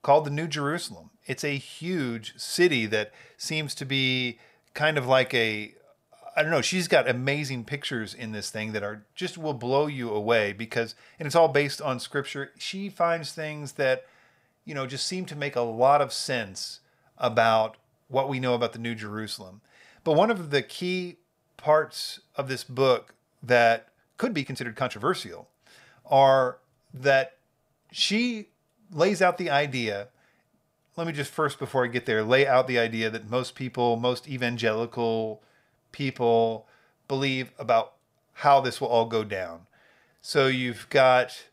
called the New Jerusalem. It's a huge city that seems to be kind of like a, I don't know, she's got amazing pictures in this thing that are just will blow you away because, and it's all based on scripture. She finds things that, you know, just seem to make a lot of sense about what we know about the New Jerusalem. But one of the key parts of this book that could be considered controversial. Are that she lays out the idea? Let me just first, before I get there, lay out the idea that most people, most evangelical people believe about how this will all go down. So you've got